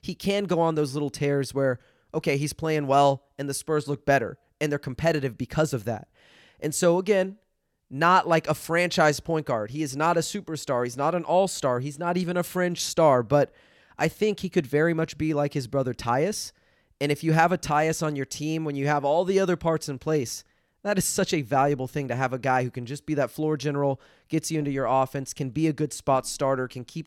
He can go on those little tears where, okay, he's playing well and the Spurs look better and they're competitive because of that. And so, again, not like a franchise point guard. He is not a superstar. He's not an all star. He's not even a fringe star. But I think he could very much be like his brother, Tyus. And if you have a Tyus on your team when you have all the other parts in place, that is such a valuable thing to have a guy who can just be that floor general, gets you into your offense, can be a good spot starter, can keep